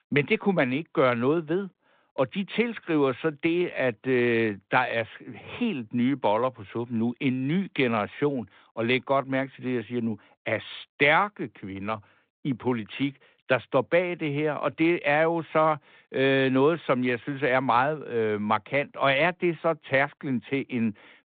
Men det kunne man ikke gøre noget ved. Og de tilskriver så det at øh, der er helt nye boller på suppen nu, en ny generation og læg godt mærke til det, jeg siger nu, er stærke kvinder i politik, der står bag det her, og det er jo så øh, noget som jeg synes er meget øh, markant, og er det så tærsklen til en